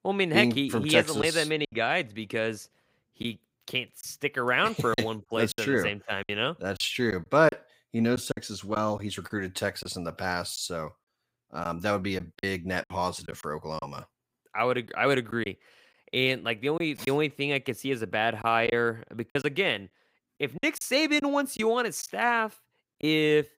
well, I mean heck, he, he Texas, hasn't landed that many guides because he can't stick around for one place at true. the same time, you know. That's true. But he knows Texas well, he's recruited Texas in the past, so um, that would be a big net positive for Oklahoma. I would agree, I would agree. And like the only the only thing I could see is a bad hire, because again. If Nick Saban wants you on his staff, if